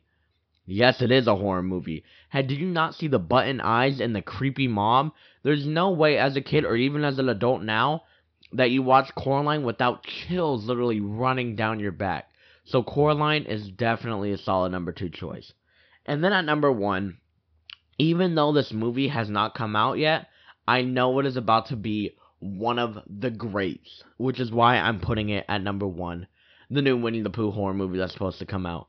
Yes, it is a horror movie. Had hey, did you not see the button eyes and the creepy mom? There's no way, as a kid or even as an adult now, that you watch Coraline without chills literally running down your back. So Coraline is definitely a solid number two choice. And then at number one, even though this movie has not come out yet, I know it is about to be one of the greats, which is why I'm putting it at number one. The new Winnie the Pooh horror movie that's supposed to come out.